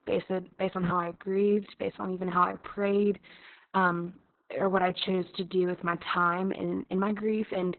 based, based on how I grieved, based on even how I prayed um, or what I chose to do with my time and in my grief. and